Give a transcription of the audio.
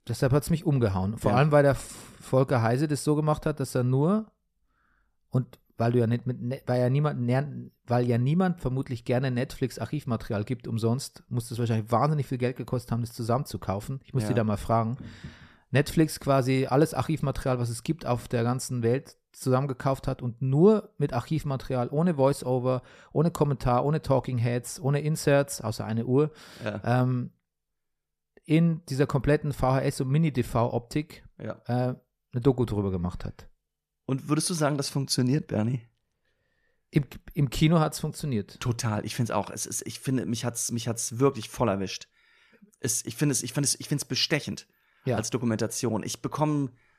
Deshalb hat es mich umgehauen. Vor ja. allem, weil der Volker Heise das so gemacht hat, dass er nur, und weil ja niemand vermutlich gerne Netflix-Archivmaterial gibt, umsonst muss das wahrscheinlich wahnsinnig viel Geld gekostet haben, das zusammenzukaufen. Ich muss ja. die da mal fragen. Mhm. Netflix quasi alles Archivmaterial, was es gibt auf der ganzen Welt, zusammengekauft hat und nur mit Archivmaterial, ohne Voice-Over, ohne Kommentar, ohne Talking-Heads, ohne Inserts, außer eine Uhr, ja. ähm, in dieser kompletten VHS und Mini-DV-Optik ja. äh, eine Doku drüber gemacht hat. Und würdest du sagen, das funktioniert, Bernie? Im, im Kino hat es funktioniert. Total, ich finde es auch. Ich finde, mich hat es mich hat's wirklich voll erwischt. Es, ich finde es ich find's, ich find's bestechend ja. als Dokumentation. Ich bekomme,